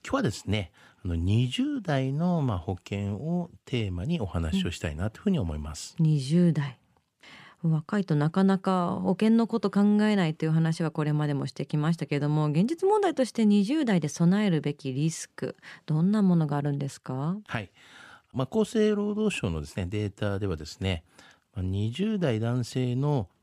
今日はですね20代の保険をテーマにお話をしたいなというふうに思います20代若いとなかなか保険のこと考えないという話はこれまでもしてきましたけれども現実問題として20代で備えるべきリスクどんなものがあるんですかはい、まあ、厚生労働省のですねデータではですね20代男性の